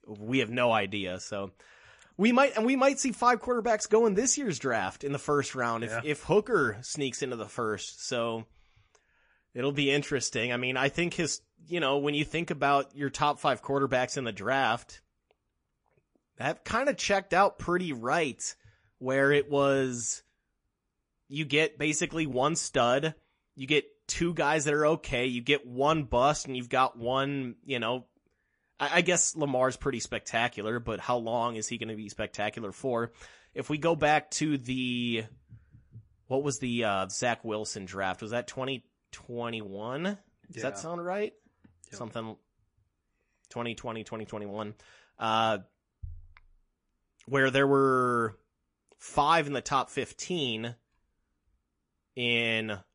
We have no idea, so we might and we might see five quarterbacks going this year's draft in the first round if, yeah. if Hooker sneaks into the first. So it'll be interesting. I mean, I think his. You know, when you think about your top five quarterbacks in the draft, that kind of checked out pretty right, where it was you get basically one stud, you get. Two guys that are okay, you get one bust and you've got one, you know. I, I guess Lamar's pretty spectacular, but how long is he gonna be spectacular for? If we go back to the what was the uh Zach Wilson draft? Was that 2021? Yeah. Does that sound right? Yeah. Something 2020, 2021. Uh where there were five in the top fifteen. In